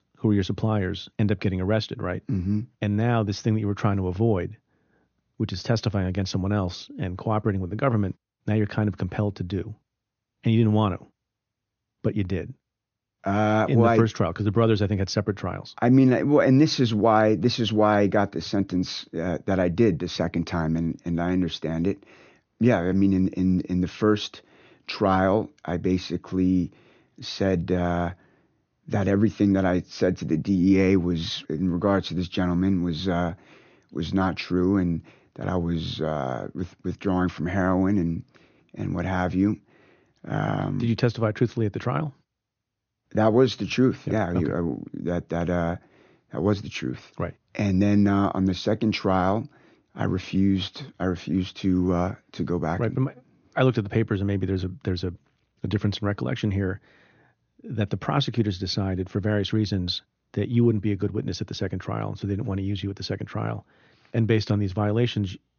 who were your suppliers end up getting arrested, right? Mm-hmm. And now this thing that you were trying to avoid, which is testifying against someone else and cooperating with the government, now you're kind of compelled to do, and you didn't want to, but you did uh, in well, the first I, trial because the brothers, I think, had separate trials. I mean, I, well, and this is why this is why I got the sentence uh, that I did the second time, and and I understand it. Yeah, I mean, in in, in the first trial i basically said uh that everything that i said to the dea was in regards to this gentleman was uh was not true and that i was uh with, withdrawing from heroin and and what have you um did you testify truthfully at the trial that was the truth yep. yeah okay. I, I, that that uh, that was the truth right and then uh, on the second trial i refused i refused to uh to go back right and, but my- I looked at the papers, and maybe there's, a, there's a, a difference in recollection here that the prosecutors decided for various reasons that you wouldn't be a good witness at the second trial, so they didn't want to use you at the second trial, and based on these violations,